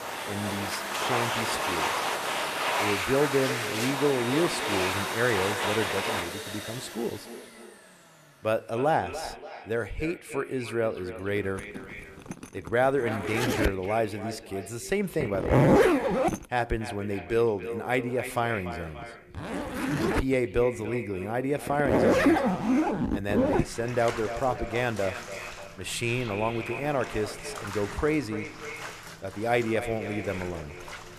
in these shanty schools they would build them legal real schools in areas that are designated to become schools but alas their hate for israel is greater they'd rather endanger the lives of these kids the same thing by the way happens when they build in idf firing zones when the pa builds illegally in idf firing zones and then they send out their propaganda machine along with the anarchists and go crazy that the IDF won't leave them alone.